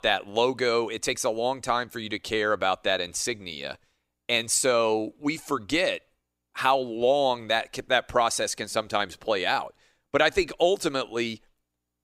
that logo. It takes a long time for you to care about that insignia. And so we forget how long that that process can sometimes play out. But I think ultimately,